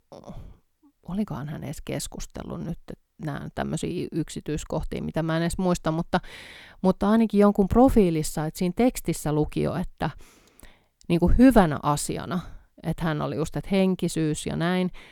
olikaan hän edes keskustellut nyt näin tämmöisiä yksityiskohtia, mitä mä en edes muista, mutta, mutta ainakin jonkun profiilissa, että siinä tekstissä lukio, että niin hyvänä asiana, että hän oli just että henkisyys ja näin.